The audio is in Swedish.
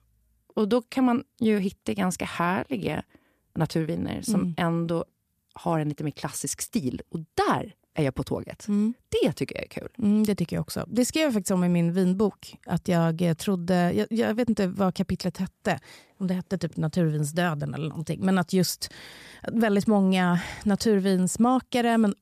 Och då kan man ju hitta ganska härliga naturviner som mm. ändå har en lite mer klassisk stil. Och där är jag på tåget. Mm. Det tycker jag är kul. Mm, det tycker jag också. Det skrev jag faktiskt om i min vinbok. Att jag trodde jag, jag vet inte vad kapitlet hette. Om det hette typ Naturvinsdöden eller någonting. Men att just väldigt många naturvinsmakare men